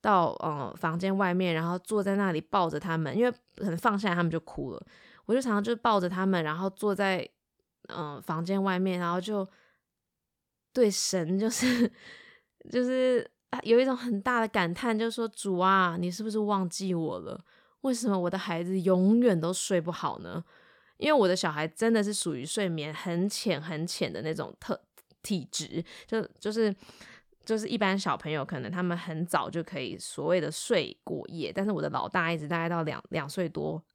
到嗯、呃、房间外面，然后坐在那里抱着他们，因为可能放下来他们就哭了。我就常常就抱着他们，然后坐在嗯、呃、房间外面，然后就。对神就是就是啊，有一种很大的感叹，就是说主啊，你是不是忘记我了？为什么我的孩子永远都睡不好呢？因为我的小孩真的是属于睡眠很浅、很浅的那种特体质，就就是就是一般小朋友可能他们很早就可以所谓的睡过夜，但是我的老大一直大概到两两岁多